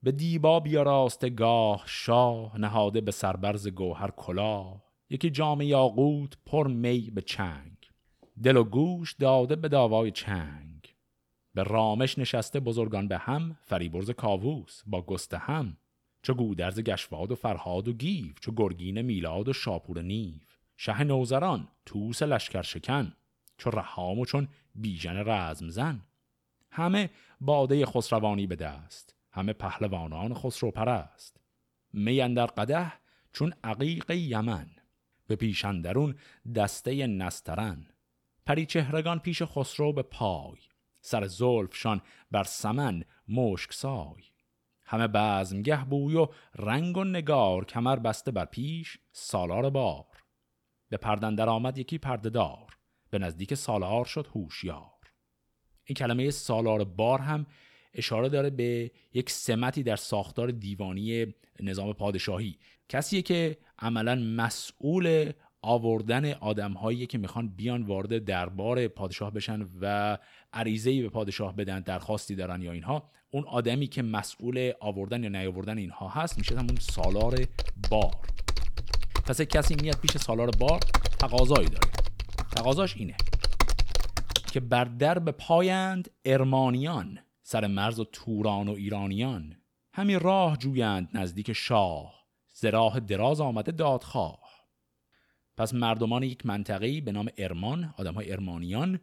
به دیبا بیا راست گاه شاه نهاده به سربرز گوهر کلا یکی جامعه یاقوت پر می به چنگ دل و گوش داده به داوای چنگ به رامش نشسته بزرگان به هم فریبرز کاووس با گست هم چو گودرز گشواد و فرهاد و گیف چو گرگین میلاد و شاپور نیف شه نوزران توس لشکر شکن چو رهام و چون بیژن رزم زن همه باده خسروانی به دست همه پهلوانان خسرو پرست میان در قده چون عقیق یمن به پیشندرون دسته نسترن پری چهرگان پیش خسرو به پای سر زلفشان بر سمن مشک سای همه بزمگه بوی و رنگ و نگار کمر بسته بر پیش سالار بار به پردن آمد یکی پرده دار به نزدیک سالار شد هوشیار این کلمه سالار بار هم اشاره داره به یک سمتی در ساختار دیوانی نظام پادشاهی کسی که عملا مسئول آوردن آدمهایی که میخوان بیان وارد دربار پادشاه بشن و عریضه به پادشاه بدن درخواستی دارن یا اینها اون آدمی که مسئول آوردن یا نیاوردن اینها هست میشه همون سالار بار پس کسی میاد پیش سالار بار تقاضایی داره تقاضاش اینه که بر درب پایند ارمانیان سر مرز و توران و ایرانیان همین راه جویند نزدیک شاه زراح دراز آمده دادخواه پس مردمان یک منطقه‌ای به نام ارمان، آدم های ارمانیان